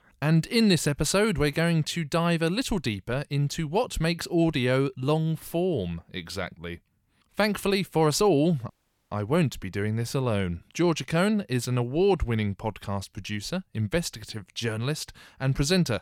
And in this episode we're going to dive a little deeper into what makes audio long form exactly. Thankfully for us all, I won't be doing this alone. Georgia Cohn is an award-winning podcast producer, investigative journalist and presenter